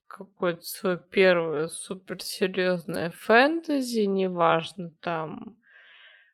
какое-то свое первое суперсерьезное фэнтези, неважно там